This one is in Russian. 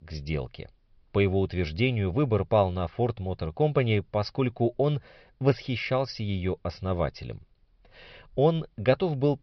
к сделке. По его утверждению, выбор пал на Ford Motor Company, поскольку он восхищался ее основателем. Он готов был